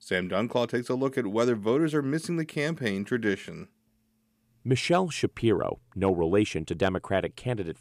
Sam Dunclaw takes a look at whether voters are missing the campaign tradition. Michelle Shapiro, no relation to Democratic candidate